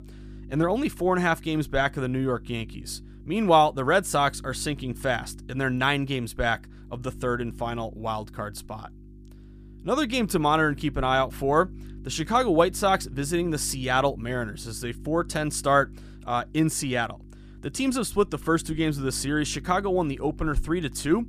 and they're only four and a half games back of the New York Yankees. Meanwhile, the Red Sox are sinking fast, and they're nine games back of the third and final wild card spot. Another game to monitor and keep an eye out for, the Chicago White Sox visiting the Seattle Mariners. This is a 4-10 start uh, in Seattle. The teams have split the first two games of the series. Chicago won the opener